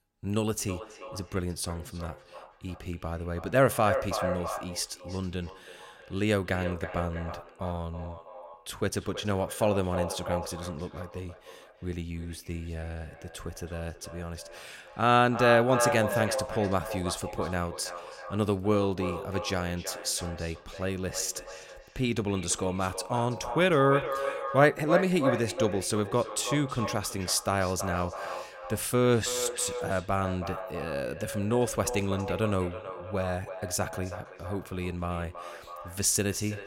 Nullity is a brilliant song from that EP, by the way. But there are five piece from North East London, Leo Gang, the band, on Twitter. But you know what? Follow them on Instagram because it doesn't look like they really use the uh, the Twitter there, to be honest. And uh, once again, thanks to Paul Matthews for putting out another worldy of a Giant Sunday playlist. P double underscore Matt on Twitter. Right, let me hit you with this double. So, we've got two contrasting styles now. The first uh, band, uh, they're from Northwest England. I don't know where exactly, hopefully, in my vicinity.